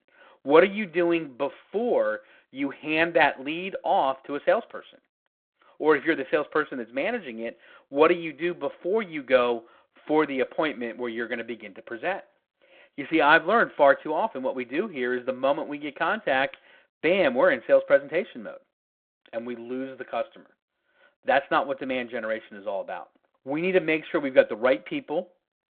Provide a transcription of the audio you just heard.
What are you doing before you hand that lead off to a salesperson? Or if you're the salesperson that's managing it, what do you do before you go for the appointment where you're going to begin to present? You see, I've learned far too often what we do here is the moment we get contact, bam, we're in sales presentation mode and we lose the customer. That's not what demand generation is all about. We need to make sure we've got the right people